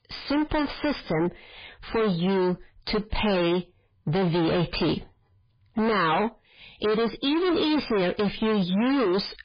simple system for you to pay the VAT. Now, it is even easier if you use